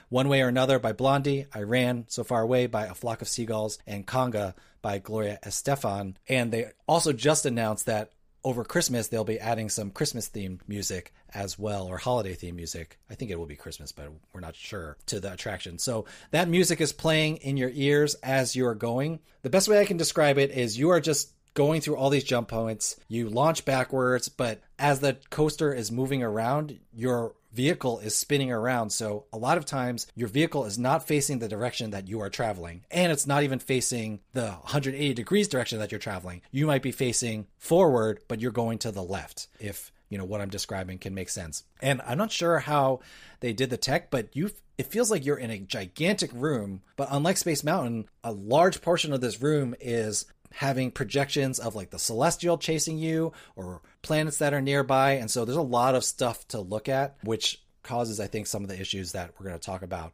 One Way or Another by Blondie, I Ran So Far Away by A Flock of Seagulls, and Conga by Gloria Estefan. And they also just announced that over Christmas, they'll be adding some Christmas themed music as well, or holiday themed music. I think it will be Christmas, but we're not sure to the attraction. So that music is playing in your ears as you're going. The best way I can describe it is you are just going through all these jump points, you launch backwards, but as the coaster is moving around, your vehicle is spinning around, so a lot of times your vehicle is not facing the direction that you are traveling, and it's not even facing the 180 degrees direction that you're traveling. You might be facing forward, but you're going to the left if, you know, what I'm describing can make sense. And I'm not sure how they did the tech, but you it feels like you're in a gigantic room, but unlike Space Mountain, a large portion of this room is Having projections of like the celestial chasing you or planets that are nearby. And so there's a lot of stuff to look at, which causes, I think, some of the issues that we're going to talk about